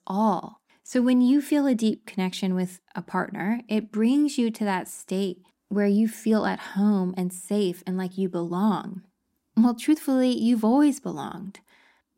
all. So when you feel a deep connection with a partner, it brings you to that state where you feel at home and safe and like you belong. Well, truthfully, you've always belonged.